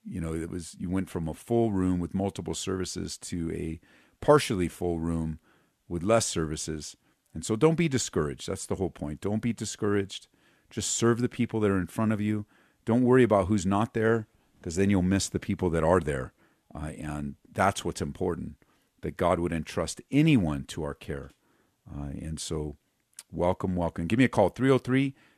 you know it was you went from a full room with multiple services to a partially full room with less services and so don't be discouraged that's the whole point don't be discouraged just serve the people that are in front of you don't worry about who's not there because then you'll miss the people that are there. Uh, and that's what's important, that God would entrust anyone to our care. Uh, and so, welcome, welcome. Give me a call, 303-690-3000,